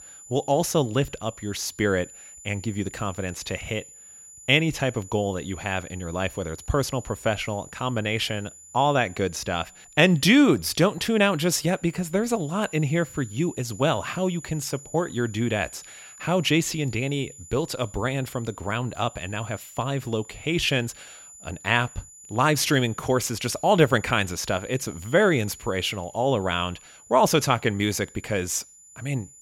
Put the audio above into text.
will also lift up your spirit and give you the confidence to hit any type of goal that you have in your life whether it's personal professional combination all that good stuff and dudes don't tune out just yet because there's a lot in here for you as well how you can support your dudettes how JC and Danny built a brand from the ground up and now have five locations, an app, live streaming courses, just all different kinds of stuff. It's very inspirational all around. We're also talking music because, I mean,